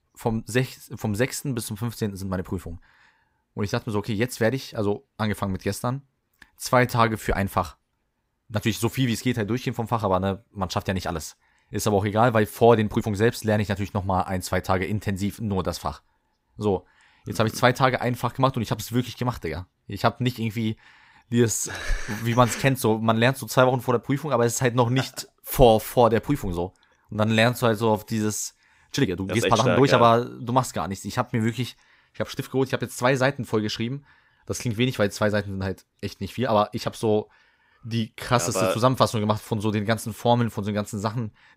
vom 6, vom 6. bis zum 15. sind meine Prüfungen. Und ich dachte mir so, okay, jetzt werde ich, also angefangen mit gestern, zwei Tage für ein Fach. Natürlich so viel, wie es geht, halt durchgehen vom Fach, aber ne, man schafft ja nicht alles. Ist aber auch egal, weil vor den Prüfungen selbst lerne ich natürlich noch mal ein, zwei Tage intensiv nur das Fach. So, jetzt habe ich zwei Tage ein Fach gemacht und ich habe es wirklich gemacht, Digga. Ja. Ich habe nicht irgendwie... Ist, wie man es kennt, so, man lernt so zwei Wochen vor der Prüfung, aber es ist halt noch nicht ja. vor, vor der Prüfung so. Und dann lernst du halt so auf dieses Chillige. Du das gehst ist ein paar stark, Sachen durch, ja. aber du machst gar nichts. Ich habe mir wirklich, ich habe Stift geholt, ich habe jetzt zwei Seiten vollgeschrieben. Das klingt wenig, weil zwei Seiten sind halt echt nicht viel, aber ich habe so die krasseste ja, Zusammenfassung gemacht von so den ganzen Formeln, von so den ganzen Sachen,